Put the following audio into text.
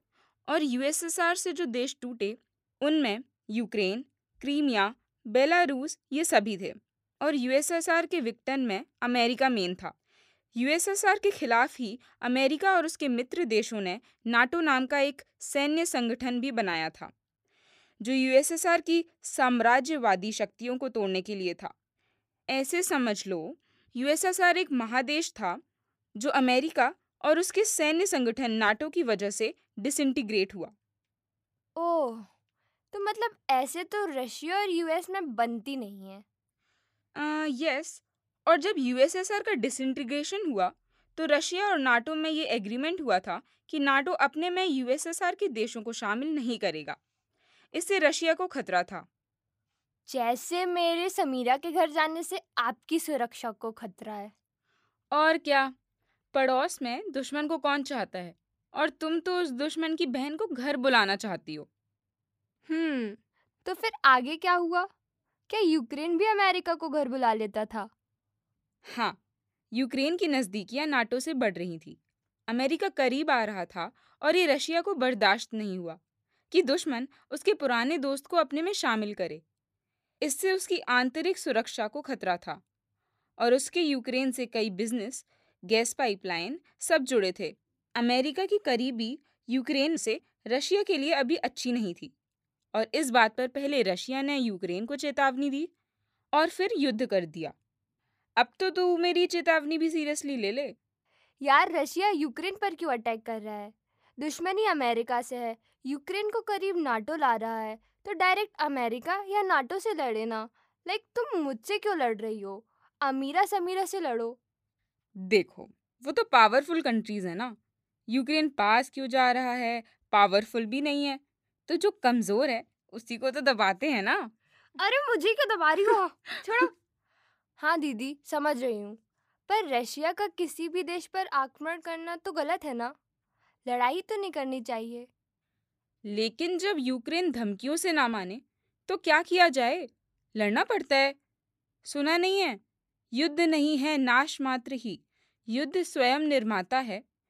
और यूएसएसआर से जो देश टूटे उनमें यूक्रेन क्रीमिया बेलारूस ये सभी थे और यूएसएसआर के विक्टन में अमेरिका मेन था यूएसएसआर के खिलाफ ही अमेरिका और उसके मित्र देशों ने नाटो नाम का एक सैन्य संगठन भी बनाया था जो यूएसएसआर की साम्राज्यवादी शक्तियों को तोड़ने के लिए था ऐसे समझ लो यूएसएसआर एक महादेश था जो अमेरिका और उसके सैन्य संगठन नाटो की वजह से डिसइंटीग्रेट हुआ ओ, तो मतलब ऐसे तो रशिया और यूएस में बनती नहीं है आ, येस, और जब यूएसएसआर का डिसइंटीग्रेशन हुआ तो रशिया और नाटो में ये एग्रीमेंट हुआ था कि नाटो अपने में यूएसएसआर के देशों को शामिल नहीं करेगा इससे रशिया को खतरा था जैसे मेरे समीरा के घर जाने से आपकी सुरक्षा को खतरा है और क्या पड़ोस में दुश्मन को कौन चाहता है और तुम तो उस दुश्मन की बहन को घर बुलाना चाहती हो हम्म तो फिर आगे क्या हुआ क्या यूक्रेन भी अमेरिका को घर बुला लेता था हाँ यूक्रेन की नज़दीकियाँ नाटो से बढ़ रही थी अमेरिका करीब आ रहा था और ये रशिया को बर्दाश्त नहीं हुआ कि दुश्मन उसके पुराने दोस्त को अपने में शामिल करे इससे उसकी आंतरिक सुरक्षा को खतरा था और उसके यूक्रेन से कई बिजनेस गैस पाइपलाइन सब जुड़े थे अमेरिका की करीबी यूक्रेन से रशिया के लिए अभी अच्छी नहीं थी और इस बात पर पहले रशिया ने यूक्रेन को चेतावनी दी और फिर युद्ध कर दिया अब तो तू तो मेरी चेतावनी भी सीरियसली ले ले। यार रशिया यूक्रेन पर क्यों अटैक कर रहा है दुश्मनी अमेरिका से है यूक्रेन को करीब नाटो ला रहा है तो डायरेक्ट अमेरिका या नाटो से लड़े ना लाइक तुम मुझसे क्यों लड़ रही हो अमीरा समीरा से लड़ो देखो वो तो पावरफुल कंट्रीज है ना यूक्रेन पास क्यों जा रहा है पावरफुल भी नहीं है तो जो कमजोर है उसी को तो दबाते हैं ना अरे मुझे दबा रही हो? छोड़ो। हाँ दीदी समझ रही हूँ पर रशिया का किसी भी देश पर आक्रमण करना तो गलत है ना लड़ाई तो नहीं करनी चाहिए लेकिन जब यूक्रेन धमकियों से ना माने तो क्या किया जाए लड़ना पड़ता है सुना नहीं है युद्ध नहीं है नाश मात्र ही युद्ध स्वयं निर्माता है